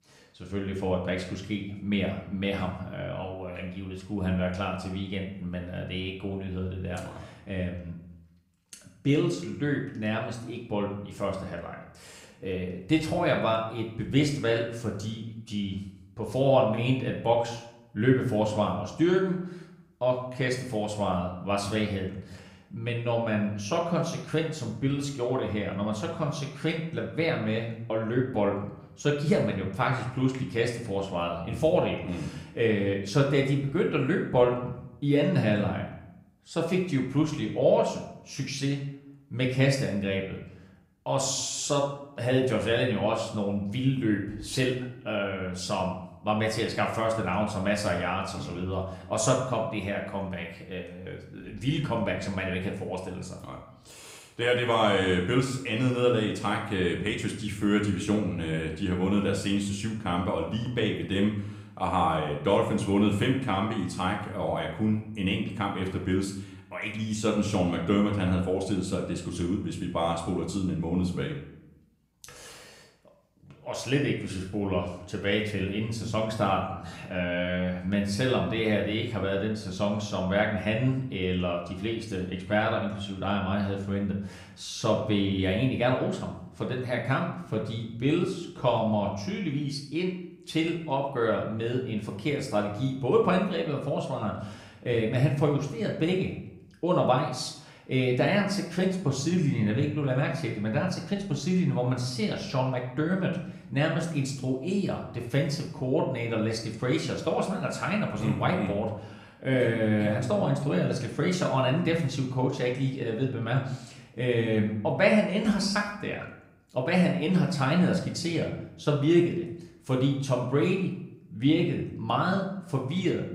selvfølgelig for at der ikke skulle ske mere med ham øh, og øh, angiveligt skulle han være klar til weekenden, men øh, det er ikke god nyheder det der. Øh, Bills løb nærmest ikke bolden i første halvleg. Øh, det tror jeg var et bevidst valg, fordi de på forhånd mente, at Boks løbeforsvar var styrken, og kasteforsvaret var svagheden. Men når man så konsekvent som Bills gjorde det her, når man så konsekvent lader være med at løbe bolden, så giver man jo faktisk pludselig kasteforsvaret en fordel. Mm. Æh, så da de begyndte at løbe bolden i anden halvleg, så fik de jo pludselig også succes med kasteangrebet. Og så havde Josh Allen jo også nogle vildløb løb selv, øh, som var med til at skaffe første down som masser af yards og så videre. Og så kom det her comeback, øh, vil comeback, som man jo ikke havde forestillet sig. Nej. Det her, det var øh, Bills andet nederlag i træk. Patriots, de fører divisionen. Øh, de har vundet deres seneste syv kampe, og lige bag ved dem og har øh, Dolphins vundet fem kampe i træk, og er kun en enkelt kamp efter Bills. Og ikke lige sådan Sean McDermott, han havde forestillet sig, at det skulle se ud, hvis vi bare spoler tiden en måned tilbage. Og slet ikke, hvis vi spoler tilbage til inden sæsonstarten. Men selvom det her det ikke har været den sæson, som hverken han eller de fleste eksperter, inklusive dig og mig, havde forventet, så vil jeg egentlig gerne rose ham for den her kamp. Fordi Bills kommer tydeligvis ind til opgør med en forkert strategi, både på angrebet og forsvaret. Men han får justeret begge undervejs. Øh, der er en sekvens på sidelinjen, jeg ved ikke, du mærke til det, men der er en sekvens på hvor man ser Sean McDermott nærmest instruere defensive coordinator Leslie Frazier. Han står simpelthen og tegner på sådan en mm-hmm. whiteboard. Mm-hmm. Øh, han står og instruerer Leslie Frazier og en anden defensiv coach, jeg ikke lige jeg ved, hvem er. Øh, og hvad han end har sagt der, og hvad han end har tegnet og skitseret, så virkede det. Fordi Tom Brady virkede meget forvirret